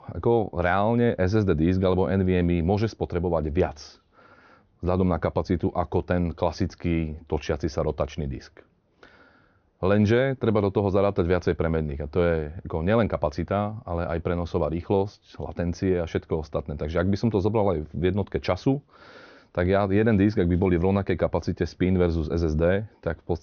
ako reálne SSD disk alebo NVMe môže spotrebovať viac vzhľadom na kapacitu ako ten klasický točiaci sa rotačný disk. Lenže treba do toho zarátať viacej premenných a to je ako nielen kapacita, ale aj prenosová rýchlosť, latencie a všetko ostatné. Takže ak by som to zobral aj v jednotke času, tak ja jeden disk, ak by boli v rovnakej kapacite spin versus SSD, tak v